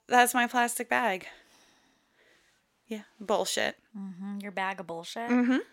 that's my plastic bag yeah bullshit mm-hmm. your bag of bullshit